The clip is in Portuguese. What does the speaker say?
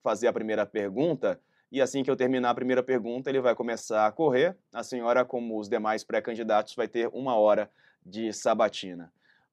fazer a primeira pergunta. E assim que eu terminar a primeira pergunta, ele vai começar a correr. A senhora, como os demais pré-candidatos, vai ter uma hora de sabatina.